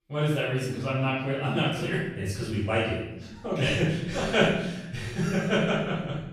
What is that reason because I'm not quite I'm not clear. And it's cuz we like it. Okay.